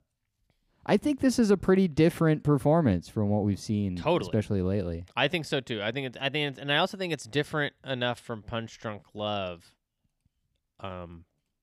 i think this is a pretty different performance from what we've seen totally. especially lately i think so too i think it's i think it's and i also think it's different enough from punch drunk love um